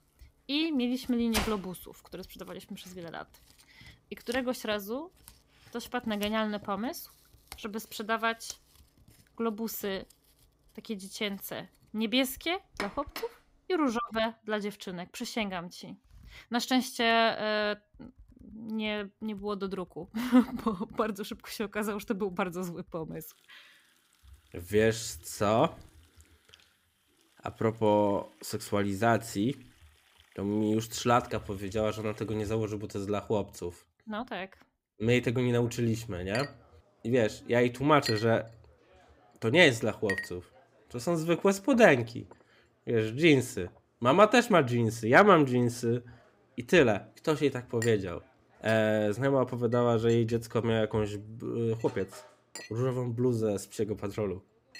I mieliśmy linię Globusów, które sprzedawaliśmy przez wiele lat. I któregoś razu. To świetny, genialny pomysł, żeby sprzedawać globusy takie dziecięce. Niebieskie dla chłopców i różowe dla dziewczynek. Przysięgam ci. Na szczęście nie, nie było do druku, bo bardzo szybko się okazało, że to był bardzo zły pomysł. Wiesz co? A propos seksualizacji, to mi już trzylatka powiedziała, że ona tego nie założy, bo to jest dla chłopców. No tak. My jej tego nie nauczyliśmy, nie? I wiesz, ja jej tłumaczę, że to nie jest dla chłopców. To są zwykłe spodenki. Wiesz, jeansy. Mama też ma jeansy, ja mam jeansy. I tyle. Ktoś jej tak powiedział. Eee, znajoma opowiadała, że jej dziecko miało jakąś, b- chłopiec, różową bluzę z psiego patrolu.